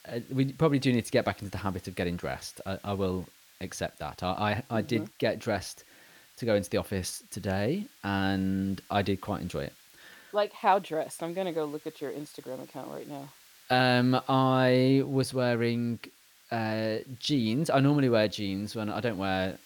get uh, we probably do need to get back into the habit of getting dressed i, I will accept that I, I, mm-hmm. I did get dressed to go into the office today and i did quite enjoy it. like how dressed i'm gonna go look at your instagram account right now um i was wearing uh jeans i normally wear jeans when i don't wear